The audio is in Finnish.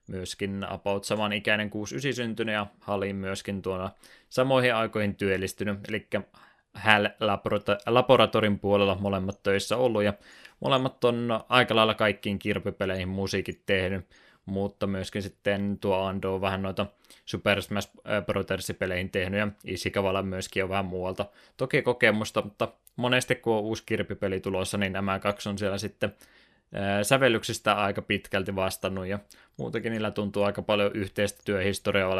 myöskin apaut saman ikäinen 69 syntynyt ja Halin myöskin tuona samoihin aikoihin työllistynyt. Eli Hal Laboratorin puolella molemmat töissä ollut ja molemmat on aika lailla kaikkiin kirpypeleihin musiikit tehnyt mutta myöskin sitten tuo Ando on vähän noita Super Smash Bros. peleihin tehnyt, ja Isikavalla myöskin on vähän muualta toki kokemusta, mutta monesti kun on uusi kirpipeli tulossa, niin nämä kaksi on siellä sitten sävellyksistä aika pitkälti vastannut, ja muutenkin niillä tuntuu aika paljon yhteistä työhistoria